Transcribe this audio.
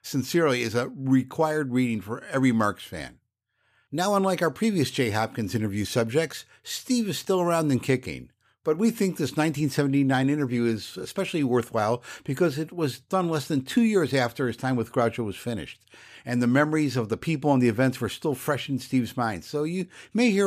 Sincerely is a required reading for every Marx fan. Now, unlike our previous Jay Hopkins interview subjects, Steve is still around and kicking. But we think this 1979 interview is especially worthwhile because it was done less than two years after his time with Groucho was finished, and the memories of the people and the events were still fresh in Steve's mind, so you may